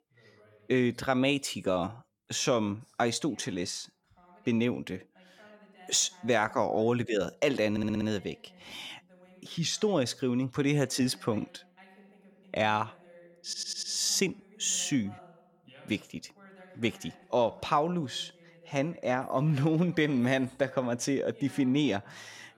øh, dramatikere, som Aristoteles benævnte værker overleveret. Alt andet væk. Historisk skrivning på det her tidspunkt er sindssygt vigtigt. Vigtig. Og Paulus, han er om nogen den mand, der kommer til at definere,